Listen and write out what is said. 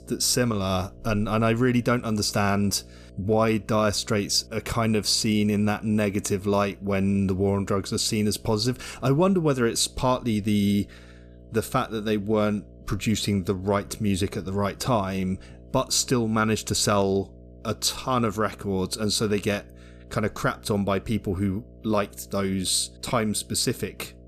that's similar, and and I really don't understand why Dire Straits are kind of seen in that negative light when the War on Drugs are seen as positive. I wonder whether it's partly the the fact that they weren't producing the right music at the right time, but still managed to sell a ton of records, and so they get kind of crapped on by people who. Liked those time-specific